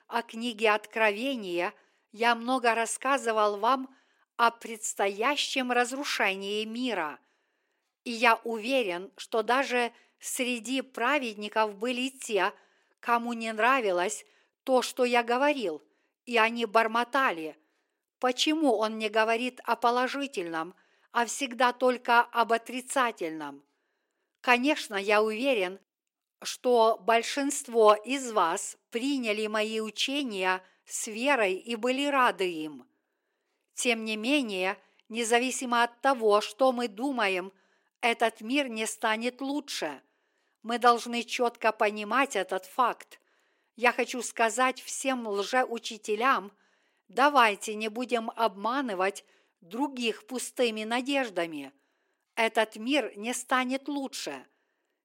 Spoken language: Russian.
о книге Откровения, я много рассказывал вам, о предстоящем разрушении мира. И я уверен, что даже среди праведников были те, кому не нравилось то, что я говорил, и они бормотали, почему он не говорит о положительном, а всегда только об отрицательном. Конечно, я уверен, что большинство из вас приняли мои учения с верой и были рады им. Тем не менее, независимо от того, что мы думаем, этот мир не станет лучше. Мы должны четко понимать этот факт. Я хочу сказать всем лжеучителям, давайте не будем обманывать других пустыми надеждами. Этот мир не станет лучше.